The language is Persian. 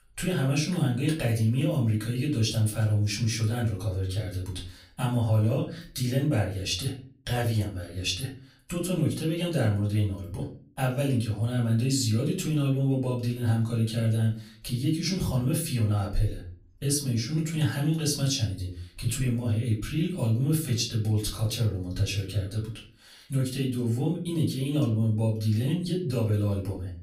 توی همه‌شون هنگای قدیمی آمریکایی که داشتن فراموش می شدن رو کاور کرده بود. اما حالا دیلن برگشته. قوی هم برگشته. دو تا نکته بگم در مورد این آلبوم. اول اینکه هنرمندای زیادی توی این آلبوم با باب دیلن همکاری کردن که یکیشون خانم فیونا اپله. اسم توی همین قسمت شنیدین که توی ماه اپریل آلبوم فچد بولت کاتر رو منتشر کرده بود. نکته دوم اینه که این آلبوم باب دیلن یه دابل آلبومه.